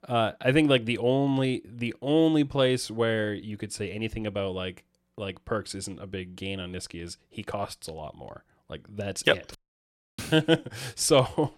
I think like the only the only place where you could say anything about like like perks isn't a big gain on Niski is he costs a lot more. Like that's yep. it. so,